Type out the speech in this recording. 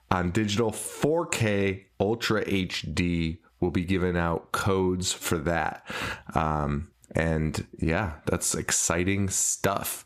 on Digital 4K Ultra HD. will be giving out codes for that. Um, and yeah, that's exciting stuff.